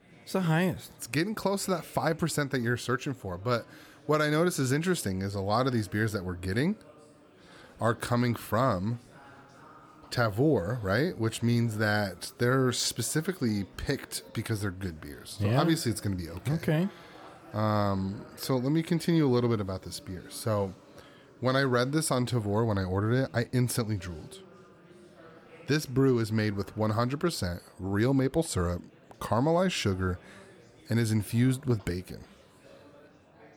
the highest. It's getting close to that 5% that you're searching for. But what I notice is interesting is a lot of these beers that we're getting are coming from. Tavor, right? Which means that they're specifically picked because they're good beers. So obviously, it's going to be okay. Okay. Um, So let me continue a little bit about this beer. So when I read this on Tavor, when I ordered it, I instantly drooled. This brew is made with one hundred percent real maple syrup, caramelized sugar, and is infused with bacon.